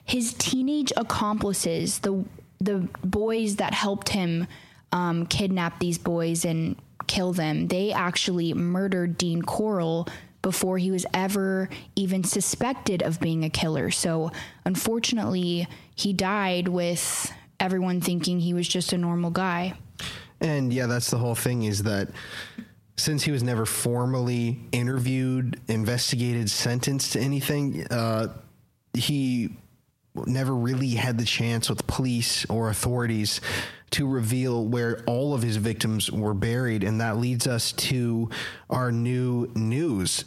his teenage accomplices, the, the boys that helped him um, kidnap these boys and kill them, they actually murdered Dean Coral before he was ever even suspected of being a killer. So unfortunately, he died with everyone thinking he was just a normal guy. And, yeah, that's the whole thing is that since he was never formally interviewed, investigated, sentenced to anything uh, he never really had the chance with police or authorities to reveal where all of his victims were buried, and that leads us to our new news